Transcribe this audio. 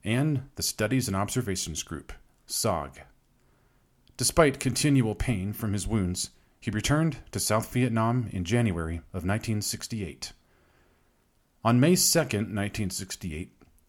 and the Studies and Observations Group, SOG. Despite continual pain from his wounds, he returned to South Vietnam in January of 1968. On May 2,